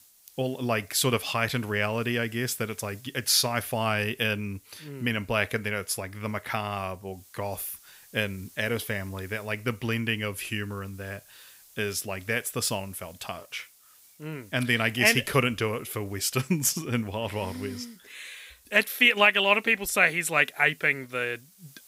or like sort of heightened reality i guess that it's like it's sci-fi in mm. men in black and then it's like the macabre or goth in his family that like the blending of humor and that is like that's the sonnenfeld touch mm. and then i guess and- he couldn't do it for westerns and wild wild west it feel like a lot of people say he's like aping the